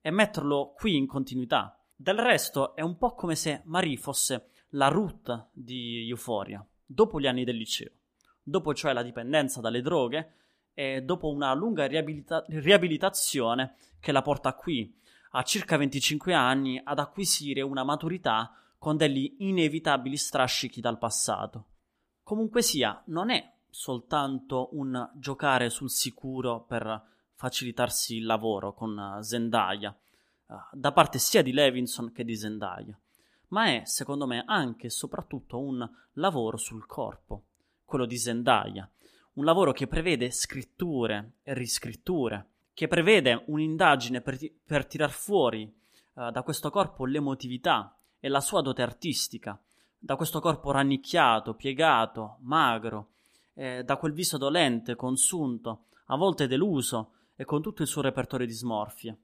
e metterlo qui in continuità. Del resto è un po' come se Marie fosse la Ruth di Euphoria, dopo gli anni del liceo. Dopo cioè la dipendenza dalle droghe e dopo una lunga riabilita- riabilitazione che la porta qui, a circa 25 anni, ad acquisire una maturità con degli inevitabili strascichi dal passato. Comunque sia, non è... Soltanto un giocare sul sicuro per facilitarsi il lavoro con Zendaya da parte sia di Levinson che di Zendaya, ma è secondo me anche e soprattutto un lavoro sul corpo, quello di Zendaya. Un lavoro che prevede scritture e riscritture, che prevede un'indagine per, per tirar fuori eh, da questo corpo l'emotività e la sua dote artistica, da questo corpo rannicchiato, piegato, magro. Da quel viso dolente, consunto, a volte deluso e con tutto il suo repertorio di smorfie.